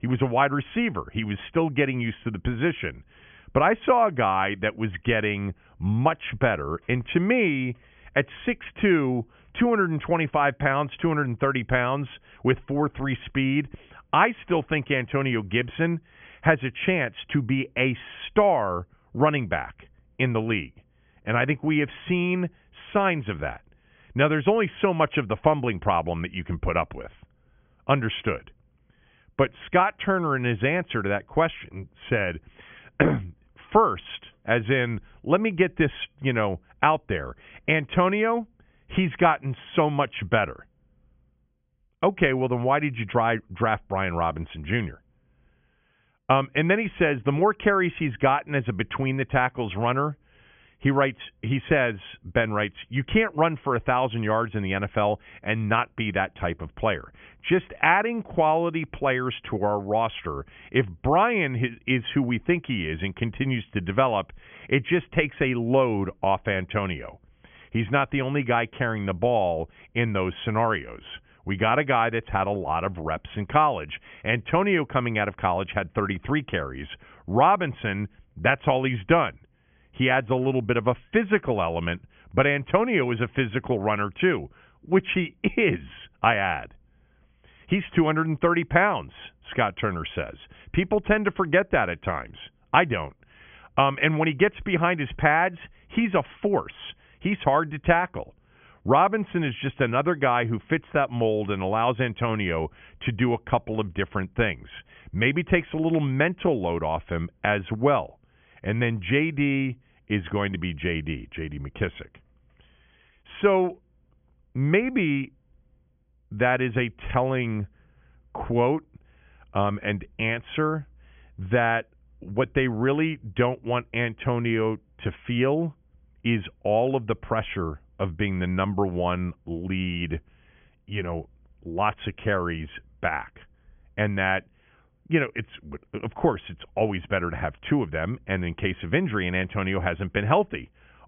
he was a wide receiver he was still getting used to the position. But I saw a guy that was getting much better. And to me, at 6'2, 225 pounds, 230 pounds with four-three speed, I still think Antonio Gibson has a chance to be a star running back in the league. And I think we have seen signs of that. Now, there's only so much of the fumbling problem that you can put up with. Understood. But Scott Turner, in his answer to that question, said, first as in let me get this you know out there antonio he's gotten so much better okay well then why did you draft brian robinson jr um, and then he says the more carries he's gotten as a between the tackles runner he writes, he says, Ben writes, you can't run for a thousand yards in the NFL and not be that type of player. Just adding quality players to our roster, if Brian is who we think he is and continues to develop, it just takes a load off Antonio. He's not the only guy carrying the ball in those scenarios. We got a guy that's had a lot of reps in college. Antonio, coming out of college, had 33 carries. Robinson, that's all he's done. He adds a little bit of a physical element, but Antonio is a physical runner too, which he is, I add. He's 230 pounds, Scott Turner says. People tend to forget that at times. I don't. Um, and when he gets behind his pads, he's a force. He's hard to tackle. Robinson is just another guy who fits that mold and allows Antonio to do a couple of different things, maybe takes a little mental load off him as well. And then JD is going to be JD, JD McKissick. So maybe that is a telling quote um, and answer that what they really don't want Antonio to feel is all of the pressure of being the number one lead, you know, lots of carries back. And that. You know, it's, of course, it's always better to have two of them. And in case of injury, and Antonio hasn't been healthy